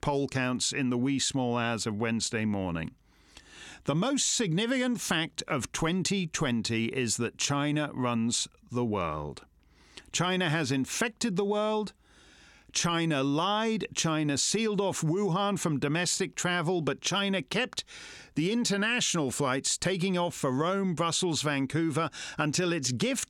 poll counts in the wee small hours of Wednesday morning the most significant fact of 2020 is that China runs the world. China has infected the world. China lied. China sealed off Wuhan from domestic travel, but China kept. The international flights taking off for Rome, Brussels, Vancouver, until its gift